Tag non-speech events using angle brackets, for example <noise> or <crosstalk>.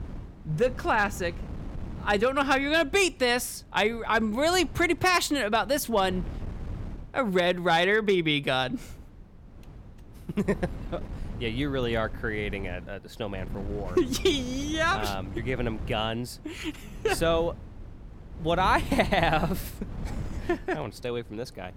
the classic, I don't know how you're going to beat this, I, I'm i really pretty passionate about this one, a Red Rider BB gun. <laughs> yeah, you really are creating a, a snowman for war. <laughs> yeah. Um, you're giving him guns. So, what I have... <laughs> <laughs> I don't want to stay away from this guy.